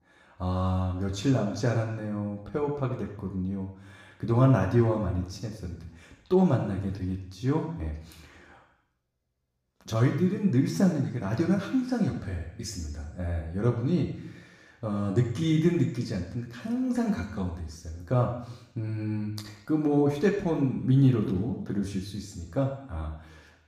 아, 며칠 남지 않았네요. 폐업하게 됐거든요. 그동안 라디오와 많이 친했었는데 또 만나게 되겠죠. 예. 네. 저희들은 늘 사는 얘기 라디오는 항상 옆에 있습니다. 예. 네. 여러분이 어, 느끼든 느끼지 않든 항상 가까운 데 있어요. 그러니까 음, 그뭐 휴대폰 미니로도 들으실 수 있으니까 아,